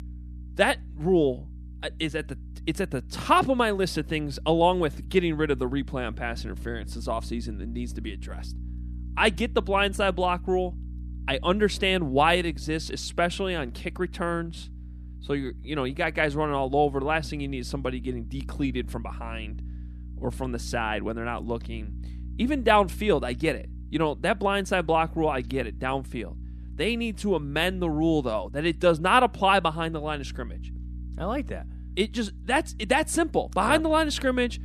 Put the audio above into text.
that rule. Is at the it's at the top of my list of things along with getting rid of the replay on pass interference this off season that needs to be addressed. I get the blindside block rule. I understand why it exists, especially on kick returns. So you you know you got guys running all over. The last thing you need is somebody getting de-cleated from behind or from the side when they're not looking. Even downfield, I get it. You know that blindside block rule. I get it. Downfield, they need to amend the rule though that it does not apply behind the line of scrimmage. I like that. It just that's it, that's simple. Behind yeah. the line of scrimmage,